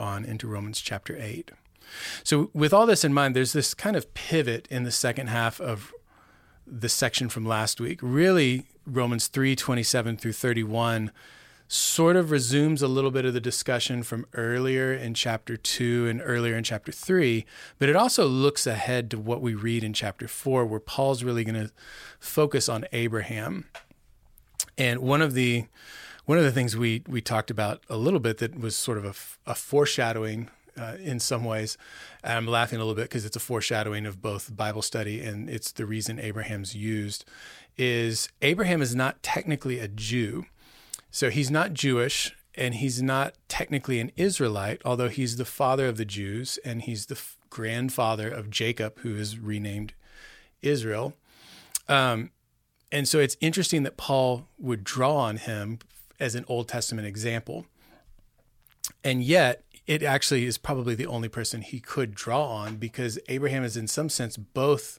on into Romans chapter 8. So, with all this in mind, there's this kind of pivot in the second half of the section from last week. Really, Romans 3 27 through 31. Sort of resumes a little bit of the discussion from earlier in chapter two and earlier in chapter three, but it also looks ahead to what we read in chapter four, where Paul's really gonna focus on Abraham. And one of the one of the things we, we talked about a little bit that was sort of a, a foreshadowing uh, in some ways, and I'm laughing a little bit because it's a foreshadowing of both Bible study and it's the reason Abraham's used, is Abraham is not technically a Jew. So, he's not Jewish and he's not technically an Israelite, although he's the father of the Jews and he's the f- grandfather of Jacob, who is renamed Israel. Um, and so, it's interesting that Paul would draw on him as an Old Testament example. And yet, it actually is probably the only person he could draw on because Abraham is, in some sense, both